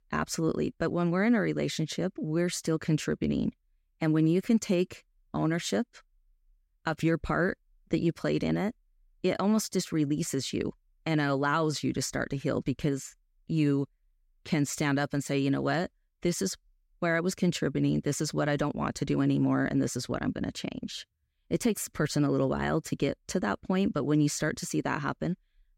absolutely but when we're in a relationship we're still contributing and when you can take ownership of your part that you played in it, it almost just releases you and it allows you to start to heal because you can stand up and say, you know what? This is where I was contributing. This is what I don't want to do anymore. And this is what I'm going to change. It takes a person a little while to get to that point. But when you start to see that happen,